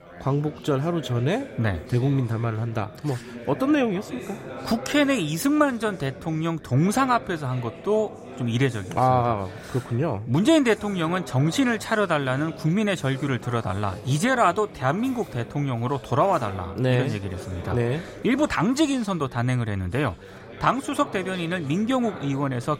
광복절 하루 전에 네. 대국민담화를 한다. 뭐 어떤 내용이었습니까? 국회 내 이승만 전 대통령 동상 앞에서 한 것도 좀 이례적이었습니다. 아, 그렇군요. 문재인 대통령은 정신을 차려달라는 국민의 절규를 들어달라. 이제라도 대한민국 대통령으로 돌아와 달라. 네. 이런 얘기를 했습니다. 네. 일부 당직 인선도 단행을 했는데요. 당수석 대변인은 민경욱 의원에서